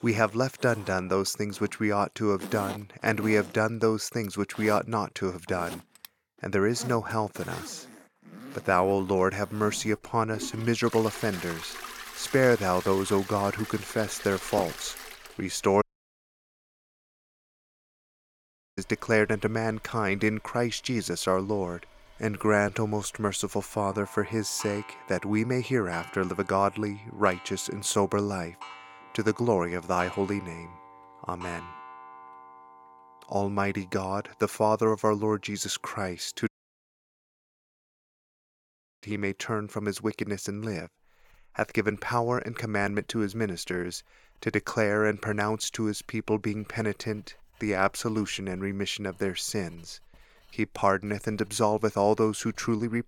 we have left undone those things which we ought to have done, and we have done those things which we ought not to have done, and there is no health in us. But Thou, O Lord, have mercy upon us, miserable offenders. Spare Thou those, O God, who confess their faults; restore promises declared unto mankind in Christ Jesus our Lord. And grant, O most merciful Father, for His sake, that we may hereafter live a godly, righteous, and sober life, to the glory of Thy holy name. Amen. Almighty God, the Father of our Lord Jesus Christ, who that he may turn from his wickedness and live, hath given power and commandment to His ministers to declare and pronounce to His people, being penitent, the absolution and remission of their sins. He pardoneth and absolveth all those who truly